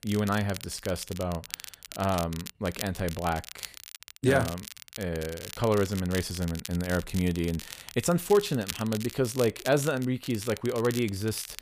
you and i have discussed about um, like anti-black yeah. um, uh, colorism and racism in, in the arab community and it's unfortunate Muhammad, because like as the Amrikis, like we already exist